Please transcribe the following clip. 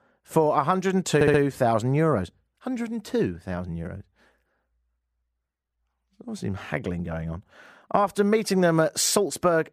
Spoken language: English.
for €102,000. €102,000. There was some haggling going on. After meeting them at Salzburg